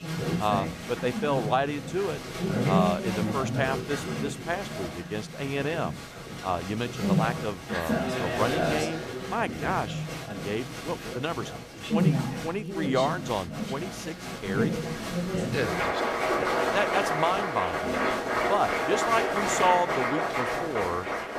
uh, but they fell right into it. Uh, in the first half this this past week against a and uh, you mentioned the lack of uh, a running game. My gosh, Gabe! Well, the numbers: 20, 23 yards on twenty-six carries. Yeah, just horrible. That, that that's mind-boggling. But just like we saw the week before,